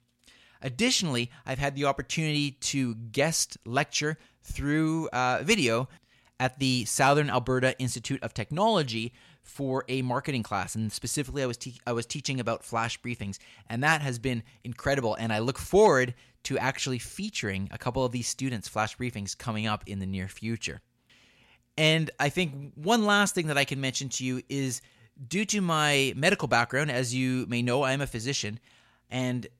Additionally, I've had the opportunity to guest lecture through uh, video. At the Southern Alberta Institute of Technology for a marketing class. And specifically, I was, te- I was teaching about flash briefings. And that has been incredible. And I look forward to actually featuring a couple of these students' flash briefings coming up in the near future. And I think one last thing that I can mention to you is due to my medical background, as you may know, I am a physician. And